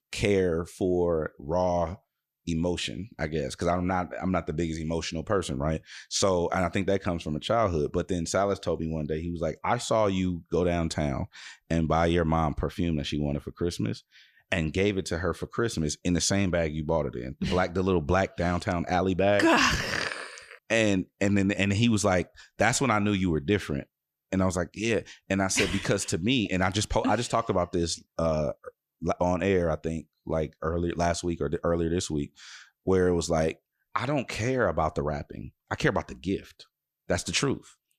care for raw emotion, I guess, because I'm not—I'm not the biggest emotional person, right? So, and I think that comes from a childhood. But then Salas told me one day he was like, "I saw you go downtown and buy your mom perfume that she wanted for Christmas, and gave it to her for Christmas in the same bag you bought it in, like the little black downtown alley bag." and and then and he was like, "That's when I knew you were different." And I was like, "Yeah." And I said, "Because to me, and I just po- I just talked about this." Uh, on air, I think, like earlier last week or earlier this week, where it was like, I don't care about the rapping; I care about the gift. That's the truth.